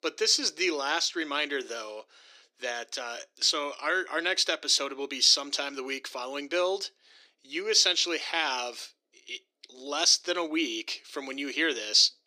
but this is the last reminder though that uh, so our, our next episode will be sometime the week following build you essentially have less than a week from when you hear this